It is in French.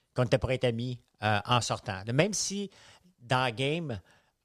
qu'on n'était pas pour être amis euh, en sortant. Même si dans la game,